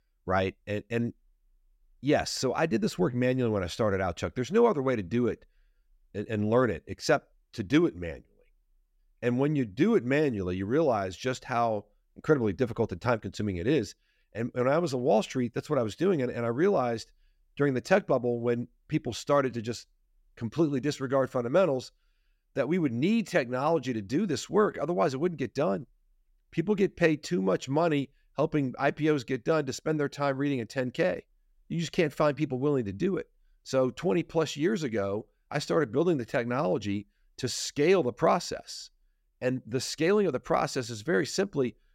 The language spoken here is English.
right? And, and yes, so I did this work manually when I started out, Chuck. There's no other way to do it and learn it except to do it manually. And when you do it manually, you realize just how incredibly difficult and time-consuming it is. And when I was at Wall Street, that's what I was doing. And, and I realized during the tech bubble when people started to just completely disregard fundamentals, that we would need technology to do this work, otherwise, it wouldn't get done. People get paid too much money helping IPOs get done to spend their time reading a 10K. You just can't find people willing to do it. So, 20 plus years ago, I started building the technology to scale the process. And the scaling of the process is very simply